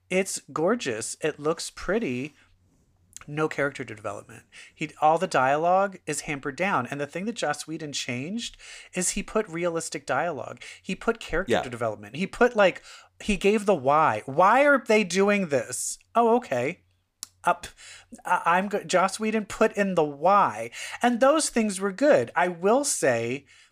it's gorgeous. It looks pretty. No character development. He all the dialogue is hampered down. And the thing that Joss Whedon changed is he put realistic dialogue. He put character yeah. development. He put like he gave the why. Why are they doing this? Oh, okay. Up, uh, I'm go- Joss Whedon. Put in the why, and those things were good. I will say.